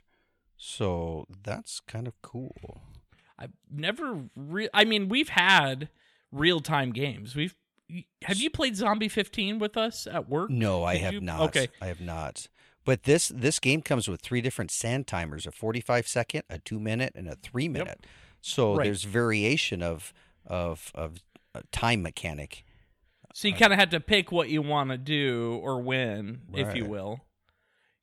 so that's kind of cool i've never re i mean we've had real-time games we've have you played zombie 15 with us at work no Did i have you? not okay i have not but this this game comes with three different sand timers a 45 second a two minute and a three minute yep. so right. there's variation of of of time mechanic so you kind of had to pick what you want to do or win right. if you will